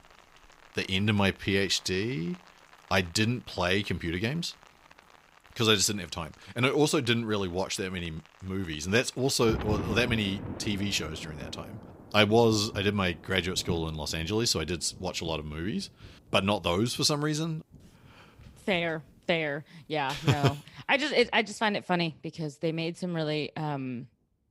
the end of my PhD, I didn't play computer games because I just didn't have time, and I also didn't really watch that many movies and that's also well, that many TV shows during that time. I was I did my graduate school in Los Angeles, so I did watch a lot of movies, but not those for some reason. Fair, fair, yeah, no, I just it, I just find it funny because they made some really um,